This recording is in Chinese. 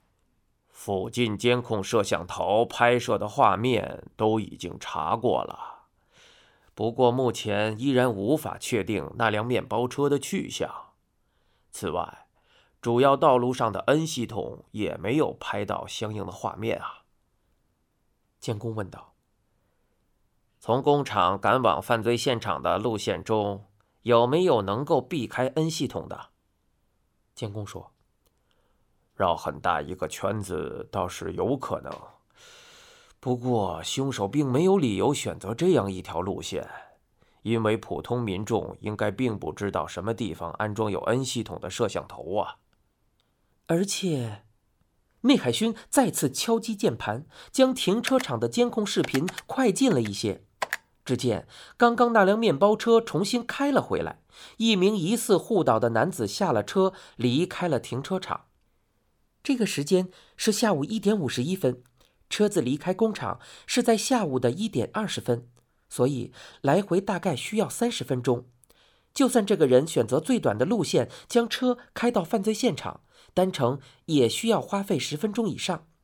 ：“附近监控摄像头拍摄的画面都已经查过了，不过目前依然无法确定那辆面包车的去向。此外。”主要道路上的 N 系统也没有拍到相应的画面啊。”建工问道。“从工厂赶往犯罪现场的路线中，有没有能够避开 N 系统的？”建工说，“绕很大一个圈子倒是有可能，不过凶手并没有理由选择这样一条路线，因为普通民众应该并不知道什么地方安装有 N 系统的摄像头啊。”而且，内海勋再次敲击键盘，将停车场的监控视频快进了一些。只见刚刚那辆面包车重新开了回来，一名疑似护导的男子下了车，离开了停车场。这个时间是下午一点五十一分，车子离开工厂是在下午的一点二十分，所以来回大概需要三十分钟。就算这个人选择最短的路线，将车开到犯罪现场，单程也需要花费十分钟以上